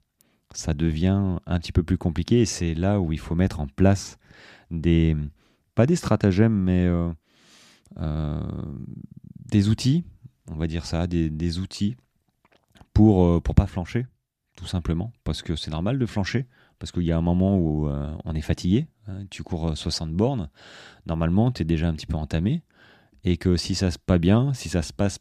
ça devient un petit peu plus compliqué. Et c'est là où il faut mettre en place des... Pas des stratagèmes, mais euh, euh, des outils, on va dire ça, des, des outils pour pour pas flancher, tout simplement, parce que c'est normal de flancher. Parce qu'il y a un moment où on est fatigué, tu cours 60 bornes, normalement tu es déjà un petit peu entamé. Et que si ça ne se passe, bien, si ça se passe